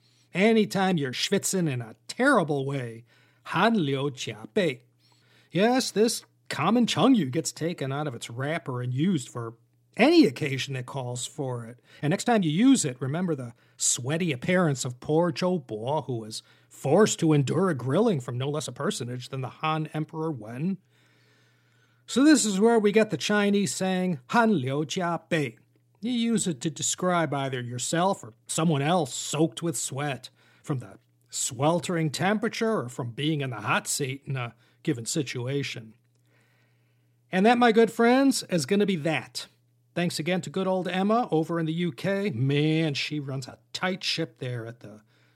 Anytime you're schwitzing in a terrible way, Han Liu Jia Bei. Yes, this common Cheng Yu gets taken out of its wrapper and used for any occasion that calls for it. And next time you use it, remember the sweaty appearance of poor Zhou Bo, who was forced to endure a grilling from no less a personage than the Han Emperor Wen. So, this is where we get the Chinese saying, Han Liu chia Bei. You use it to describe either yourself or someone else soaked with sweat from the sweltering temperature or from being in the hot seat in a given situation. And that, my good friends, is going to be that. Thanks again to good old Emma over in the UK. Man, she runs a tight ship there at the